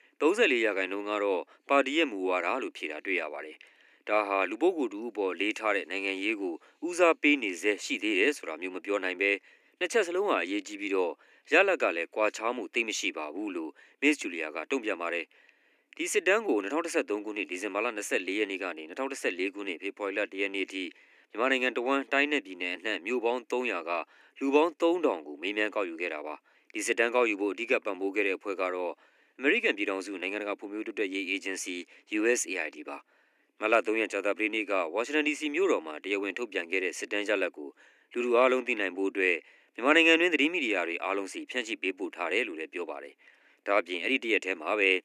34ရာဂိုင်လုံးကတော့ပါတီရမူဝါတာလို့ဖြေတာတွေ့ရပါတယ်။ဒါဟာလူပုတ်ကိုတူပေါ်လေးထားတဲ့နိုင်ငံကြီးကိုဦးစားပေးနေစေရှိသေးတယ်ဆိုတာမျိုးမပြောနိုင်ပဲနှစ်ချက်စလုံးဟာအရေးကြီးပြီးတော့ရလတ်ကလည်းကြွားချားမှုသိပ်မရှိပါဘူးလို့မစ်ဂျူလီယာကတုံ့ပြန်ပါတယ်။ဒီစစ်တမ်းကို2023ခုနှစ်ဒီဇင်ဘာလ24ရက်နေ့ကနေ2024ခုနှစ်ဖေဖော်ဝါရီလတရနေ့အထိမြန်မာနိုင်ငံတဝမ်းတိုင်းနဲ့ပြည်နယ်အနှံ့မြို့ပေါင်း300ကလူပေါင်း3000ကိုမေးမြန်းကောက်ယူခဲ့တာပါ။ဒီစစ်တမ်းကောက်ယူဖို့အဓိကပံ့ပိုးခဲ့တဲ့ဖွဲ့ကတော့အမေရိကန်ပြည်တော်စုနိုင်ငံတကာဖွံ့ဖြိုးတိုးတက်ရေးအေဂျင်စီ USAID ပါမလာ၃ရက်ကြာတာပြည်နေကဝါရှင်တန်ဒီစီမြို့တော်မှာတရားဝင်ထုတ်ပြန်ခဲ့တဲ့စစ်တမ်းရလဒ်ကိုလူလူအလုံးသိနိုင်ဖို့အတွက်မြန်မာနိုင်ငံတွင်းသတင်းမီဒီယာတွေအားလုံးစီဖြန့်ချိပေးဖို့ထားတယ်လို့ပြောပါတယ်။ဒါ့အပြင်အစ်ဒီတရက်ထဲမှာပဲ